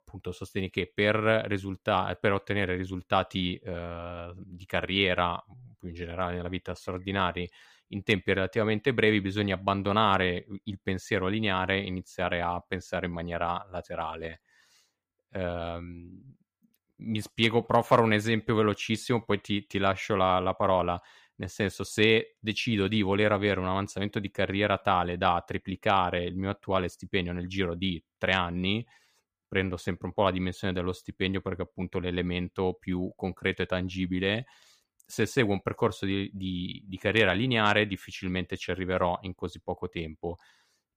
sostieni che per risultare per ottenere risultati uh, di carriera più in generale nella vita straordinari in tempi relativamente brevi bisogna abbandonare il pensiero lineare e iniziare a pensare in maniera laterale uh, mi spiego però farò un esempio velocissimo poi ti, ti lascio la, la parola nel senso se decido di voler avere un avanzamento di carriera tale da triplicare il mio attuale stipendio nel giro di tre anni, prendo sempre un po' la dimensione dello stipendio perché appunto l'elemento più concreto e tangibile, se seguo un percorso di, di, di carriera lineare difficilmente ci arriverò in così poco tempo.